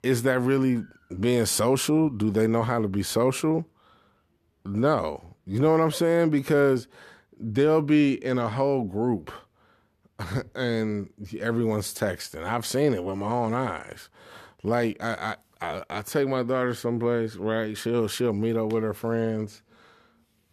is that really being social do they know how to be social no you know what i'm saying because they'll be in a whole group and everyone's texting i've seen it with my own eyes like i, I, I, I take my daughter someplace right she'll she'll meet up with her friends